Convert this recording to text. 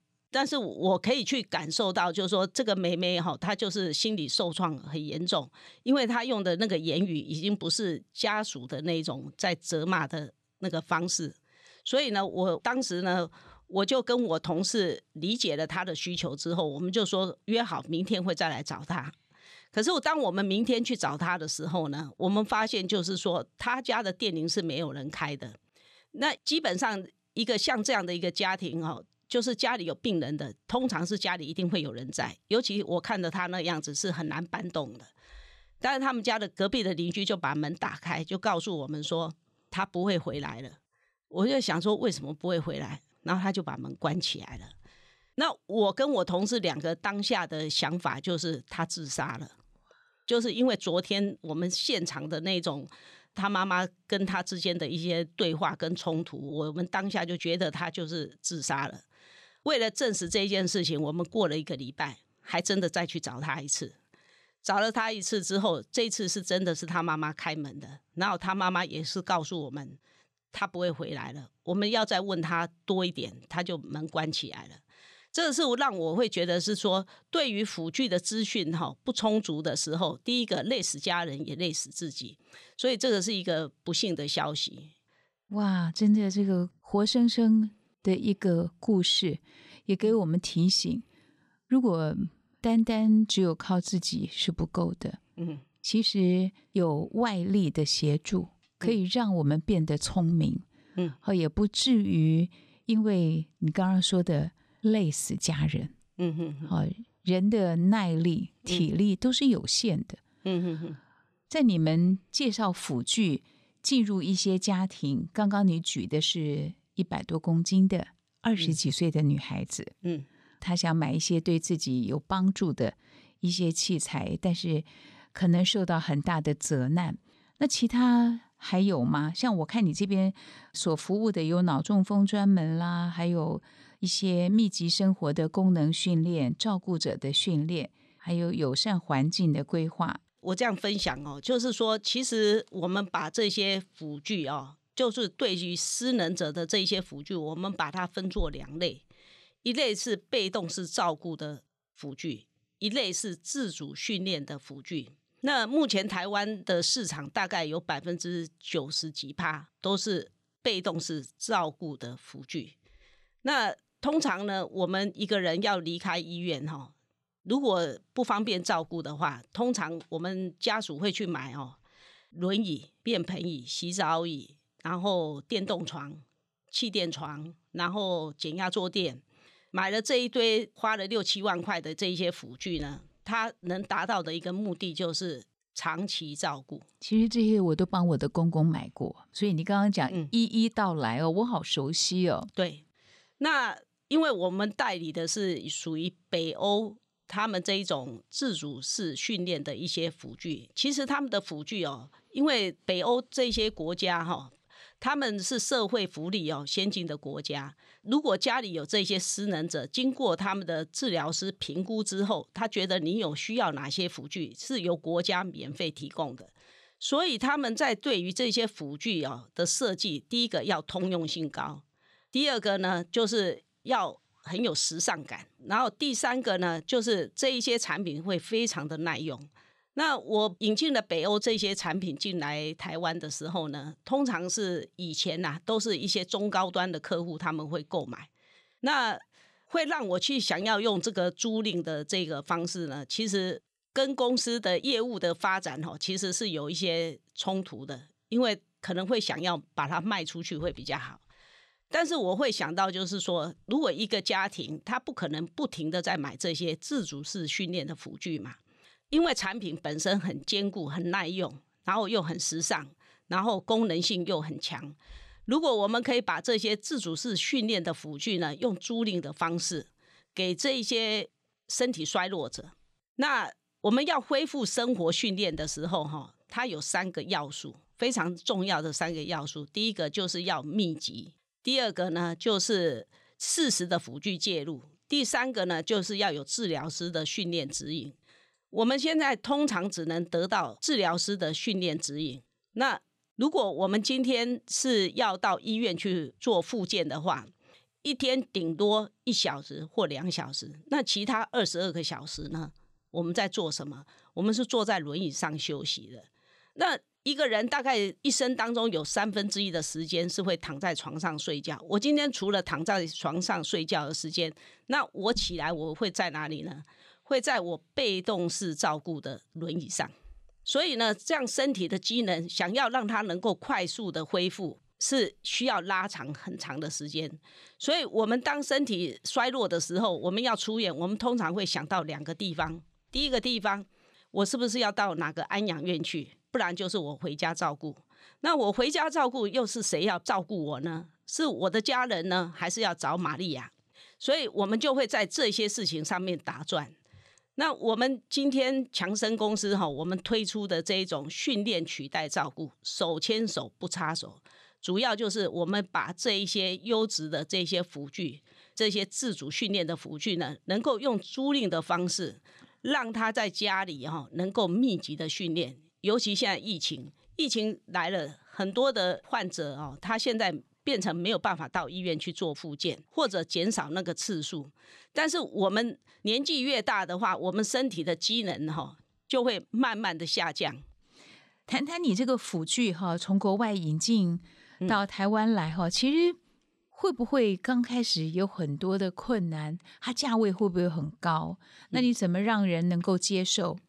但是我可以去感受到，就是说这个妹妹哈、哦，她就是心理受创很严重，因为她用的那个言语已经不是家属的那种在责骂的那个方式。所以呢，我当时呢，我就跟我同事理解了他的需求之后，我们就说约好明天会再来找他。可是我当我们明天去找他的时候呢，我们发现就是说他家的店门是没有人开的。那基本上一个像这样的一个家庭哈、哦。就是家里有病人的，通常是家里一定会有人在。尤其我看着他那样子是很难搬动的，但是他们家的隔壁的邻居就把门打开，就告诉我们说他不会回来了。我就想说为什么不会回来，然后他就把门关起来了。那我跟我同事两个当下的想法就是他自杀了，就是因为昨天我们现场的那种他妈妈跟他之间的一些对话跟冲突，我们当下就觉得他就是自杀了。为了证实这一件事情，我们过了一个礼拜，还真的再去找他一次。找了他一次之后，这次是真的是他妈妈开门的，然后他妈妈也是告诉我们，他不会回来了。我们要再问他多一点，他就门关起来了。这个是让我会觉得是说，对于辅具的资讯哈不充足的时候，第一个累死家人也累死自己，所以这个是一个不幸的消息。哇，真的这个活生生。的一个故事，也给我们提醒：如果单单只有靠自己是不够的。嗯，其实有外力的协助、嗯，可以让我们变得聪明。嗯，也不至于因为你刚刚说的累死家人。嗯哼哼人的耐力、体力都是有限的。嗯哼哼在你们介绍辅具进入一些家庭，刚刚你举的是。一百多公斤的二十几岁的女孩子嗯，嗯，她想买一些对自己有帮助的一些器材，但是可能受到很大的责难。那其他还有吗？像我看你这边所服务的有脑中风专门啦，还有一些密集生活的功能训练、照顾者的训练，还有友善环境的规划。我这样分享哦，就是说，其实我们把这些辅具啊。就是对于失能者的这些辅具，我们把它分作两类，一类是被动式照顾的辅具，一类是自主训练的辅具。那目前台湾的市场大概有百分之九十几趴都是被动式照顾的辅具。那通常呢，我们一个人要离开医院哈，如果不方便照顾的话，通常我们家属会去买哦，轮椅、便盆椅、洗澡椅。然后电动床、气垫床，然后减压坐垫，买了这一堆花了六七万块的这一些辅具呢，它能达到的一个目的就是长期照顾。其实这些我都帮我的公公买过，所以你刚刚讲一一到来哦、嗯，我好熟悉哦。对，那因为我们代理的是属于北欧他们这一种自主式训练的一些辅具，其实他们的辅具哦，因为北欧这些国家哈、哦。他们是社会福利哦，先进的国家。如果家里有这些失能者，经过他们的治疗师评估之后，他觉得你有需要哪些辅具，是由国家免费提供的。所以他们在对于这些辅具哦的设计，第一个要通用性高，第二个呢就是要很有时尚感，然后第三个呢就是这一些产品会非常的耐用。那我引进了北欧这些产品进来台湾的时候呢，通常是以前呐、啊、都是一些中高端的客户他们会购买，那会让我去想要用这个租赁的这个方式呢，其实跟公司的业务的发展哦其实是有一些冲突的，因为可能会想要把它卖出去会比较好，但是我会想到就是说，如果一个家庭他不可能不停的在买这些自主式训练的辅具嘛。因为产品本身很坚固、很耐用，然后又很时尚，然后功能性又很强。如果我们可以把这些自主式训练的辅具呢，用租赁的方式给这些身体衰弱者，那我们要恢复生活训练的时候，哈，它有三个要素，非常重要的三个要素。第一个就是要密集，第二个呢就是适时的辅具介入，第三个呢就是要有治疗师的训练指引。我们现在通常只能得到治疗师的训练指引。那如果我们今天是要到医院去做复健的话，一天顶多一小时或两小时。那其他二十二个小时呢？我们在做什么？我们是坐在轮椅上休息的。那一个人大概一生当中有三分之一的时间是会躺在床上睡觉。我今天除了躺在床上睡觉的时间，那我起来我会在哪里呢？会在我被动式照顾的轮椅上，所以呢，这样身体的机能想要让它能够快速的恢复，是需要拉长很长的时间。所以，我们当身体衰弱的时候，我们要出院，我们通常会想到两个地方。第一个地方，我是不是要到哪个安养院去？不然就是我回家照顾。那我回家照顾，又是谁要照顾我呢？是我的家人呢，还是要找玛利亚？所以我们就会在这些事情上面打转。那我们今天强生公司哈、啊，我们推出的这一种训练取代照顾，手牵手不插手，主要就是我们把这一些优质的这些辅具，这些自主训练的辅具呢，能够用租赁的方式，让他在家里哈、啊、能够密集的训练，尤其现在疫情，疫情来了很多的患者啊，他现在。变成没有办法到医院去做复健，或者减少那个次数。但是我们年纪越大的话，我们身体的机能哈就会慢慢的下降。谈谈你这个辅具哈，从国外引进到台湾来哈、嗯，其实会不会刚开始有很多的困难？它价位会不会很高？那你怎么让人能够接受、嗯